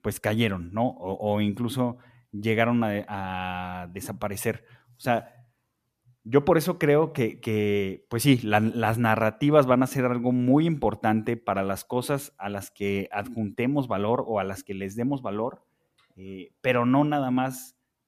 pues cayeron, ¿no? O, o incluso llegaron a, a desaparecer. O sea, yo por eso creo que, que pues sí, la, las narrativas van a ser algo muy importante para las cosas a las que adjuntemos valor o a las que les demos valor, eh, pero no nada más